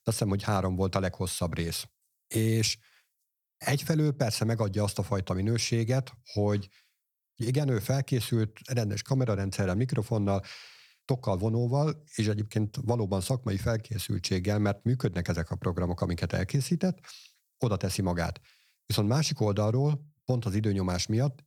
de azt hiszem, hogy három volt a leghosszabb rész. És Egyfelől persze megadja azt a fajta minőséget, hogy igen, ő felkészült rendes kamerarendszerrel, mikrofonnal, tokkal, vonóval, és egyébként valóban szakmai felkészültséggel, mert működnek ezek a programok, amiket elkészített, oda teszi magát. Viszont másik oldalról, pont az időnyomás miatt,